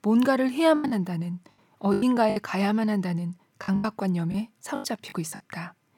뭔가를 해야만 한다는 어딘가에 가야만 한다는 강박관념에 사로잡히고 있었다.